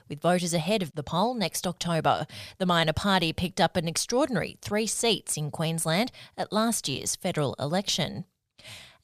with voters ahead of the poll next October. The minor party picked up an extraordinary three seats in Queensland at last last year's federal election.